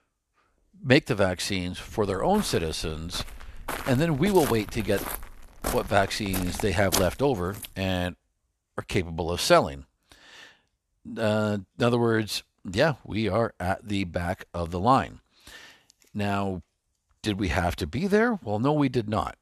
make the vaccines for their own citizens, and then we will wait to get what vaccines they have left over and are capable of selling. Uh, in other words, yeah, we are at the back of the line. Now, did we have to be there? Well, no, we did not.